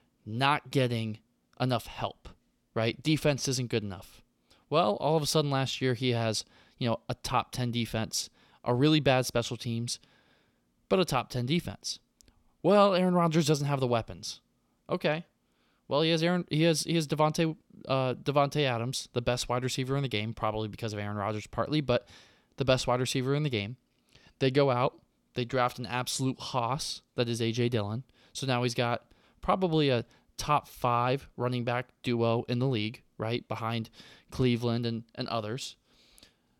not getting enough help, right? Defense isn't good enough. Well, all of a sudden last year he has, you know, a top ten defense. A really bad special teams, but a top ten defense. Well, Aaron Rodgers doesn't have the weapons. Okay, well he has Aaron. He has he has Devonte uh, Devonte Adams, the best wide receiver in the game, probably because of Aaron Rodgers partly, but the best wide receiver in the game. They go out. They draft an absolute hoss. That is AJ Dillon. So now he's got probably a top five running back duo in the league, right behind Cleveland and, and others.